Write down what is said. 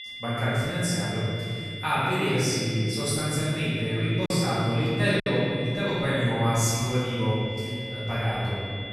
bancario e finanziario, a vedersi sostanzialmente rimborsato l'intero, l'intero premio assicurativo pagato,